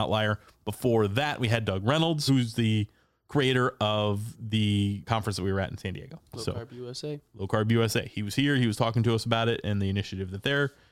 Before that, we had Doug Reynolds, who's the creator of the conference that we were at in San Diego. Low Carb so, USA. Low Carb USA. He was here. He was talking to us about it and the initiative that they're